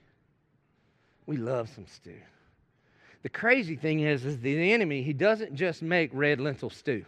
we love some stew the crazy thing is is the enemy he doesn't just make red lentil stew